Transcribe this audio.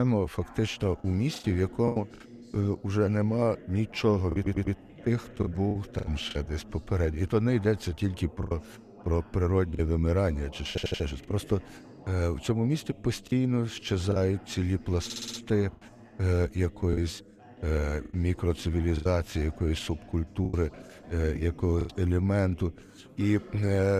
фактично у місті, в якому вже е, нема нічого від тих, хто був там ще десь попередньо. і то не йдеться тільки про, про природні вимирання чи ще щось. Просто е, в цьому місті постійно щезають цілі пласти е, якоїсь. Мікроцивілізації, якоїсь субкультури, якогось елементу, і